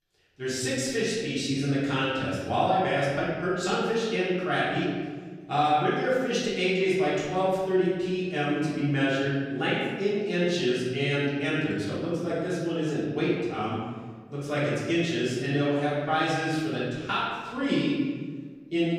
there's six fish species in the contest walleye bass pike perch sunfish and crappie uh, bring your fish to aj's by 12.30 p.m to be measured length in inches and entered so it looks like this one isn't weight tom looks like it's inches and they'll have prizes for the top three in